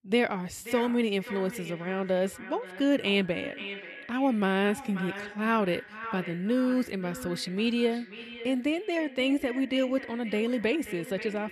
There are so many influences around us, both good and bad. Our minds can get clouded by the news and by social media. And then there are things that we deal with on a daily basis, such as our